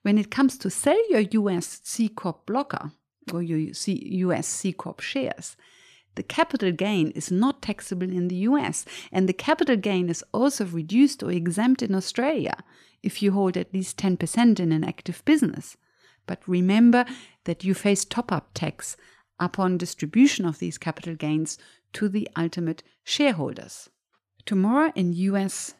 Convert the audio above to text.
when it comes to sell your us c-corp blocker or your us c-corp shares the capital gain is not taxable in the us and the capital gain is also reduced or exempt in australia if you hold at least 10% in an active business but remember that you face top-up tax upon distribution of these capital gains to the ultimate shareholders Tomorrow in US